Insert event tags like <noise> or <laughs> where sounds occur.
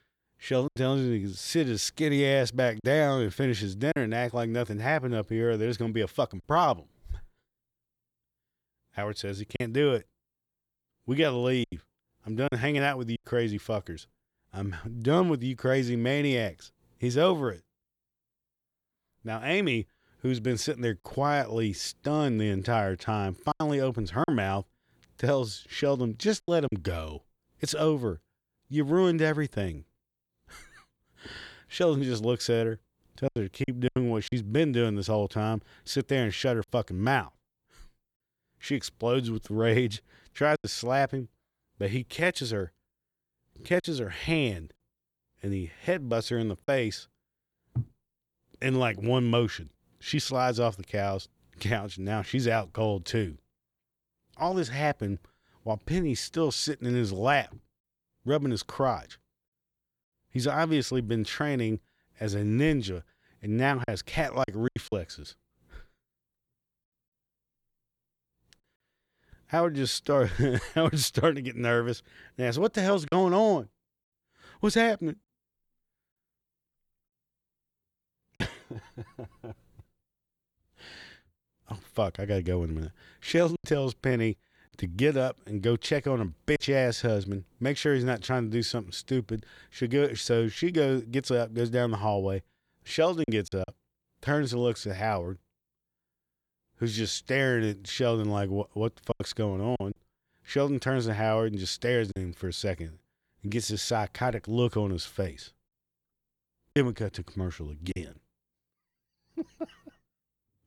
Sheldon tells him to sit his skinny ass back down and finish his dinner and act like nothing happened up here. Or there's going to be a fucking problem. Howard says he can't do it. We got to leave. I'm done hanging out with you crazy fuckers. I'm done with you crazy maniacs. He's over it. Now, Amy, who's been sitting there quietly stunned the entire time, finally opens her mouth, tells Sheldon, just let him go. It's over. You ruined everything. <laughs> Sheldon just looks at her, tells her to keep doing what she's been doing this whole time sit there and shut her fucking mouth. She explodes with rage, tries to slap him, but he catches her. Catches her hand and he headbutts her in the face in like one motion. She slides off the couch, couch and now she's out cold too. All this happened while Penny's still sitting in his lap, rubbing his crotch. He's obviously been training as a ninja and now has cat like reflexes. Howard just start, Howard just starting to get nervous and asked, what the hell's going on? What's happening? <laughs> oh fuck, I gotta go in a minute. Sheldon tells Penny to get up and go check on her bitch ass husband. Make sure he's not trying to do something stupid. she so she goes gets up, goes down the hallway. Sheldon gets up, turns and looks at Howard. Who's just staring at Sheldon like, what, what the fuck's going on? Sheldon turns to Howard and just stares at him for a second and gets this psychotic look on his face. Then we cut to commercial again.